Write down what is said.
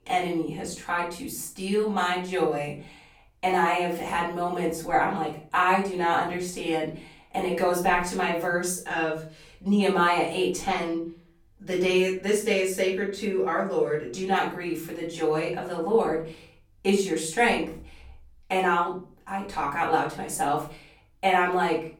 enemy has tried to steal my joy and i have had moments where i'm like i do not understand and it goes back to my verse of nehemiah 8:10 the day this day is sacred to our lord do not grieve for the joy of the lord is your strength and i'll I talk out loud to myself and I'm like,